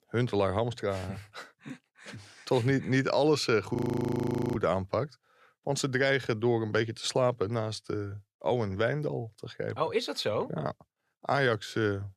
Huntelaar, Hamstra, toch niet, niet alles uh, goed aanpakt. Want ze dreigen door een beetje te slapen naast uh, Owen Wijndal te geven. Oh, is dat zo? Ja, Ajax uh,